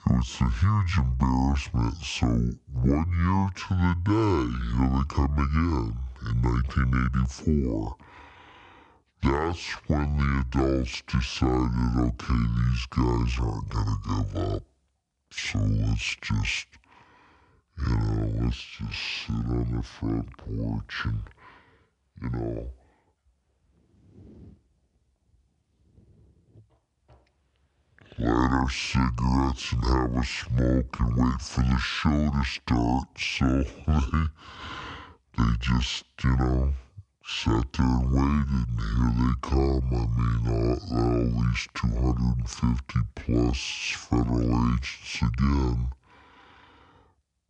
it was a huge embarrassment so one year to the day here they come again in 1984 that's when the adults decided okay these guys aren't going to give up so let's just you know let's just sit on the front porch and you know light our cigarettes and have a smoke and wait for the show to start so they they just you know Sat there and waited, and here they come. I mean, all, all these 250 plus federal agents again